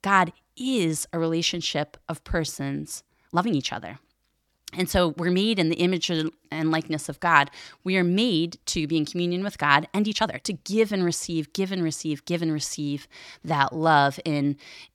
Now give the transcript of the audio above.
God is a relationship of persons loving each other. And so we're made in the image and likeness of God. We are made to be in communion with God and each other, to give and receive, give and receive, give and receive that love in,